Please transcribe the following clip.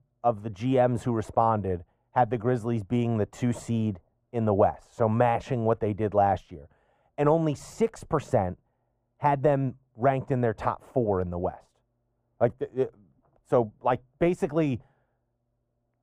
of the GMs who responded had the Grizzlies being the two seed in the West, so mashing what they did last year, and only six percent had them ranked in their top four in the West. Like, the, so, like basically,